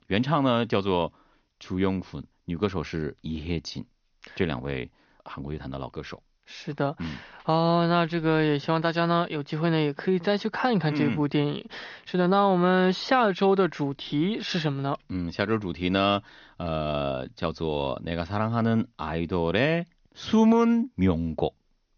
。原唱呢叫做朱永坤，女歌手是叶瑾，这两位韩国乐坛的老歌手。是的，嗯、哦那这个也希望大家呢有机会呢也可以再去看一看这部电影、嗯。是的，那我们下周的主题是什么呢？嗯，下周主题呢，呃，叫做那个撒朗哈嫩爱豆的苏门明国